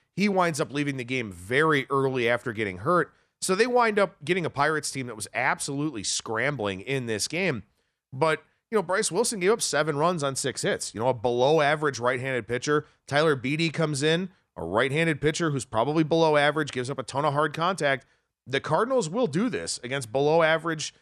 He winds up leaving the game very early after getting hurt. So they wind up getting a Pirates team that was absolutely scrambling in this game. But, you know, Bryce Wilson gave up seven runs on six hits. You know, a below average right handed pitcher. Tyler Beattie comes in, a right handed pitcher who's probably below average, gives up a ton of hard contact. The Cardinals will do this against below average.